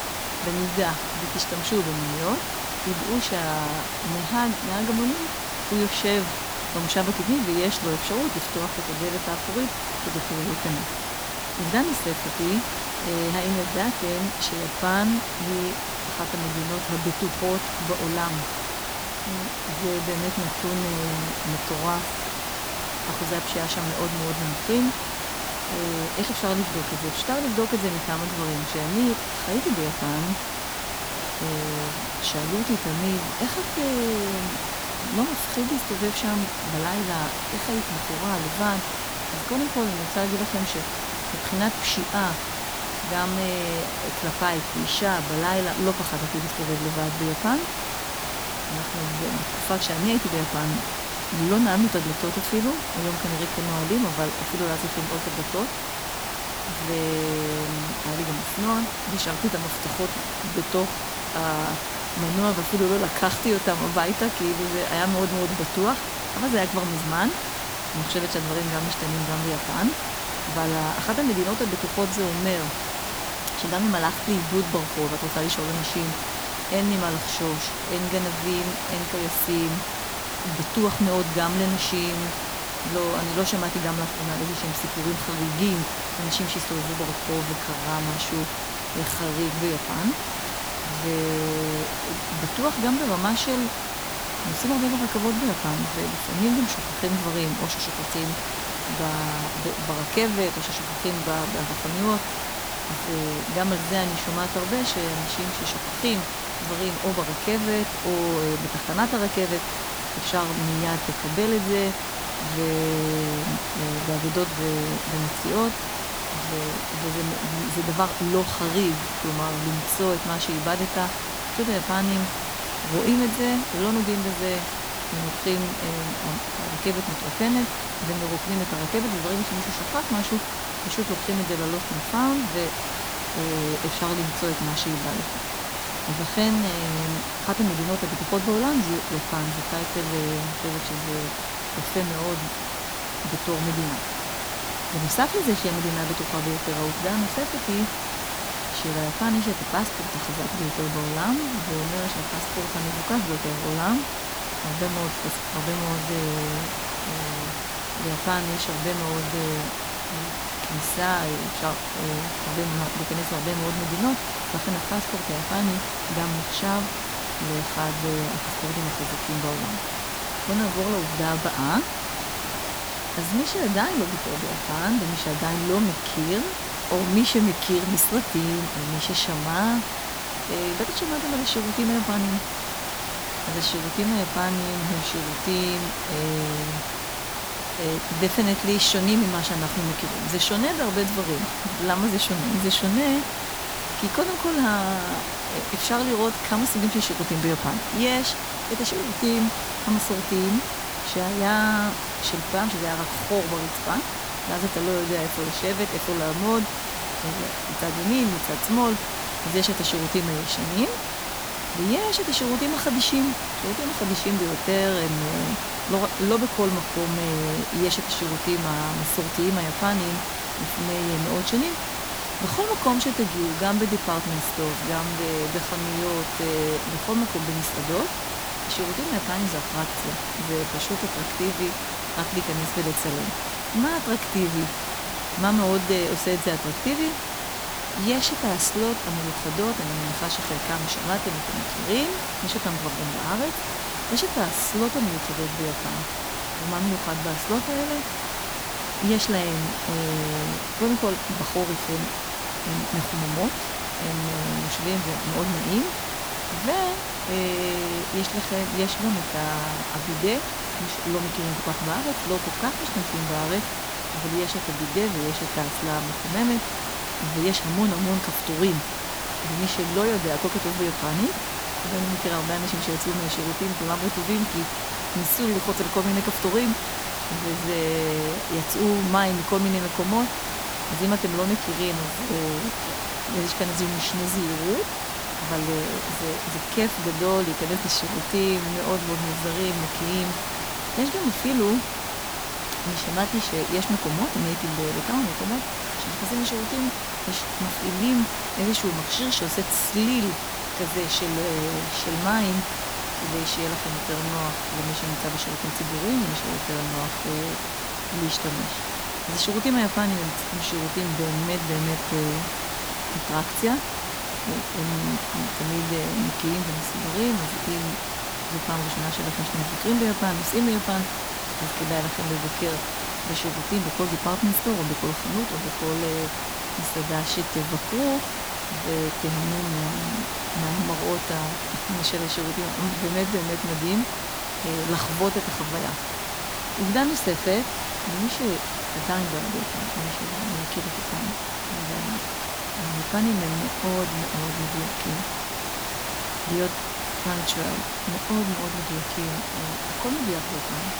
במידה ותשתמשו במוניות, תדעו שהנהג, נהג המונית, הוא יושב במושב הקדמי ויש לו אפשרות לפתוח את הדלת האחורית שתוכלו להיכנס. עובדה נוספת היא, אה, האם ידעתם שיפן היא אחת המדינות הבטוחות בעולם? אה, זה באמת נתון אה, מטורף. אחוזי הפשיעה שם מאוד מאוד נמוכים. איך אפשר לבדוק את זה? אפשר לבדוק את זה מכמה דברים. כשאני חייתי ביפן, אה, שאלו אותי תמיד, איך את אה, לא מפחיד להסתובב שם בלילה? איך היית בחורה לבד? אז קודם כל אני רוצה להגיד לכם שמבחינת פשיעה, גם אה, כלפיי כאישה בלילה לא פחדתי להסתובב לבד ביפן. אנחנו בתקופה כשאני הייתי ביפן, לא נעלנו את הדלתות אפילו, היום כנראה כן נועלים, אבל אפילו לא היה צריך לנעול את הדלתות. והיה לי גם אופנוע, והשארתי את המפתחות בתוך המנוע, ואפילו לא לקחתי אותם הביתה, כאילו זה היה מאוד מאוד בטוח, אבל זה היה כבר מזמן. אני חושבת שהדברים גם משתנים גם ביפן, אבל אחת המדינות הבטוחות זה אומר, שגם אם הלכת לאיבוד ברחוב, ואת רוצה לשאול אנשים, אין לי מה לחשוש, אין גנבים, אין קייסים, בטוח מאוד גם לנשים, לא, אני לא שמעתי גם לאחרונה על איזה שהם סיפורים חריגים, אנשים שהסתובבו ברחוב וקרה משהו חריג ביפן, ובטוח גם ברמה של נוסעים הרבה ברכבות ביפן, ולפעמים גם שוכחים דברים, או ששוכחים ברכבת, או ששוכחים בחנויות, אז גם על זה אני שומעת הרבה, שאנשים ששוכחים דברים או ברכבת או בתחנת הרכבת, אפשר מיד לקבל את זה באבדות ומציאות, ו, וזה דבר לא חריג, כלומר, למצוא את מה שאיבדת, כי פשוט היפנים רואים את זה, לא נוגעים בזה, הם לוקחים, הם, הרכבת מתרוקנת ומרוקנים את הרכבת, וברגע שמישהו שכח משהו, פשוט לוקחים את זה ללוסט אנד פאונד, ואפשר למצוא את מה שאיבדת. אז לכן אחת המדינות הבטיחות בעולם זו יפן, זה טייטל, אני חושבת שזה יפה מאוד בתור מדינה. בנוסף לזה שהיא המדינה הבטוחה ביותר, העובדה הנוספת היא שליפן יש את הפספורט החזק ביותר בעולם, זה אומר שהפספורט המבוקש ביותר בעולם, הרבה מאוד, הרבה מאוד אה, אה, ליפן יש הרבה מאוד... אה, אה, ניסה, אפשר אה, הרבה, להיכנס בהרבה מאוד מדינות, לכן הפספורט היפני גם נחשב לאחד אה, הפספורטים החזקים בעולם. בואו נעבור לעובדה הבאה. אז מי שעדיין לא ביקר ביפן, ומי שעדיין לא מכיר, או מי שמכיר מסרטים, או מי ששמע, אה, בטח שמעתם על השירותים היפניים. אז השירותים היפניים הם שירותים... אה, דפנטלי שונים ממה שאנחנו מכירים. זה שונה בהרבה דברים. למה זה שונה? זה שונה כי קודם כל ה... אפשר לראות כמה סוגים של שירותים ביופן. יש את השירותים המסורתיים שהיה של פעם, שזה היה רק חור ברצפה, ואז אתה לא יודע איפה לשבת, איפה לעמוד, מצד ימין, מצד שמאל, אז יש את השירותים הישנים. ויש את השירותים החדישים, השירותים החדישים ביותר הם לא, לא בכל מקום יש את השירותים המסורתיים היפניים לפני מאות שנים. בכל מקום שתגיעו, גם ב סטורס, גם בחנויות, בכל מקום, במסעדות, השירותים היפניים זה אטרקציה, זה פשוט אטרקטיבי רק להיכנס ולצלם. מה אטרקטיבי? מה מאוד עושה את זה אטרקטיבי? יש את האסלות המיוחדות, אני מניחה שחלקם שמעתם, אתם מכירים, יש אותם כבר גם בארץ. יש את האסלות המיוחדות ביפן. ומה מיוחד באסלות האלה? יש להם, קודם כל, בחורף הם מחוממות, הם יושבים ומאוד נעים, ויש לכם, יש גם את האבידה, לא מכירים כל כך בארץ, לא כל כך משתמשים בארץ, אבל יש את הבידה ויש את האסלה המחוממת. ויש המון המון כפתורים, ומי שלא יודע, הכל כתוב ביופנית, ואני מכירה הרבה אנשים שיצאו מהשירותים, כולם רטובים, כי ניסו ללחוץ על כל מיני כפתורים, וזה... יצאו מים מכל מיני מקומות, אז אם אתם לא מכירים, אז אה... יש כאן איזשהו משנה זהירות, אבל זה, זה כיף גדול להיכנס לשירותים מאוד מאוד מוזרים, נקיים. יש גם אפילו... אני שמעתי שיש מקומות, אני הייתי בכמה מקומות, כשנכנסים לשירותים יש מפעילים איזשהו מכשיר שעושה צליל כזה של, של מים, כדי שיהיה לכם יותר נוח למי שנמצא בשירותים ציבוריים, למי שיהיה יותר נוח להשתמש. אז השירותים היפנים הם, הם שירותים באמת באמת אטרקציה, הם, הם, הם תמיד נקיים ומסודרים, אז אם זו פעם ראשונה שלכם שאתם מבקרים ביפן, נוסעים ליפן, אז כדאי לכם לבקר בשירותים בכל דיפרטמנס סטור או בכל חנות או בכל אה, מסעדה שתבקרו ותהנו מה, מהמראות של השירותים באמת באמת מדהים, אה, לחוות את החוויה. עובדה נוספת, למי שעדיין לא היה ביפן, למי שעדיין לא מכיר את יפן, אז ה, היפנים הם מאוד מאוד מדויקים. להיות פנקצ'ואל מאוד מאוד מדויקים, הם, הכל מדויק ביפן.